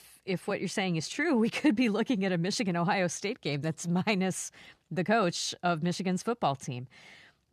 if what you're saying is true, we could be looking at a Michigan Ohio State game that's minus the coach of Michigan's football team.